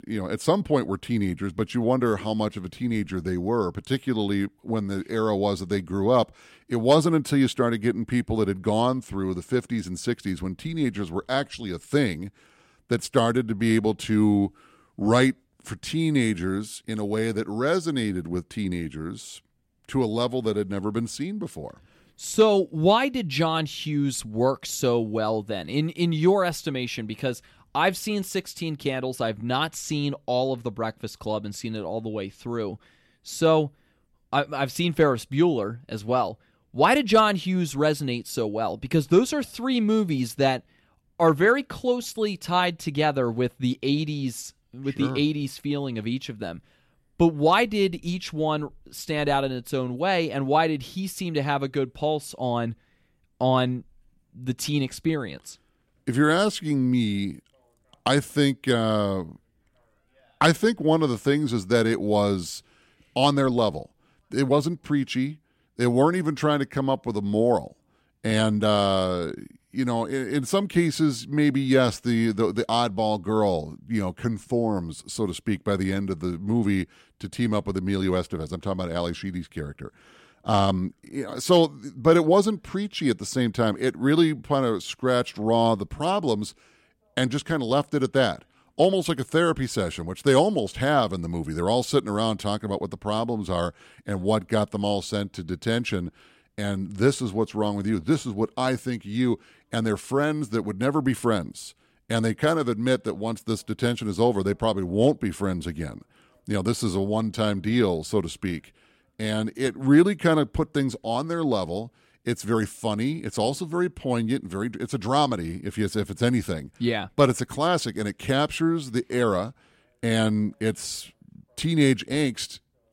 you know, at some point were teenagers, but you wonder how much of a teenager they were, particularly when the era was that they grew up. It wasn't until you started getting people that had gone through the fifties and sixties when teenagers were actually a thing that started to be able to write for teenagers in a way that resonated with teenagers. To a level that had never been seen before. So, why did John Hughes work so well then, in in your estimation? Because I've seen Sixteen Candles, I've not seen all of The Breakfast Club, and seen it all the way through. So, I, I've seen Ferris Bueller as well. Why did John Hughes resonate so well? Because those are three movies that are very closely tied together with the eighties with sure. the eighties feeling of each of them. But why did each one stand out in its own way, and why did he seem to have a good pulse on, on the teen experience? If you're asking me, I think uh, I think one of the things is that it was on their level. It wasn't preachy. They weren't even trying to come up with a moral, and. Uh, you know, in some cases, maybe yes, the, the the oddball girl, you know, conforms, so to speak, by the end of the movie to team up with Emilio Estevez. I'm talking about Ali Sheedy's character. Um, you know, so, but it wasn't preachy. At the same time, it really kind of scratched raw the problems, and just kind of left it at that, almost like a therapy session, which they almost have in the movie. They're all sitting around talking about what the problems are and what got them all sent to detention. And this is what's wrong with you. This is what I think you and their friends that would never be friends. And they kind of admit that once this detention is over, they probably won't be friends again. You know, this is a one-time deal, so to speak. And it really kind of put things on their level. It's very funny. It's also very poignant. And very. It's a dramedy, if you, if it's anything. Yeah. But it's a classic, and it captures the era, and its teenage angst